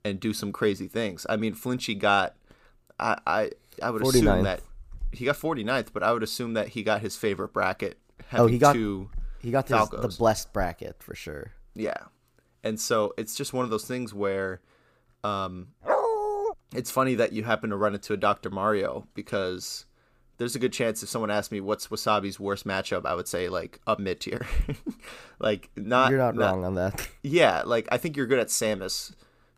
and do some crazy things i mean flinchy got i i, I would 49th. assume that he got 49th but i would assume that he got his favorite bracket having oh, he two got- he got his, the blessed bracket for sure. Yeah, and so it's just one of those things where um, it's funny that you happen to run into a Doctor Mario because there's a good chance if someone asked me what's Wasabi's worst matchup, I would say like a mid tier, like not. You're not, not wrong on that. Yeah, like I think you're good at Samus.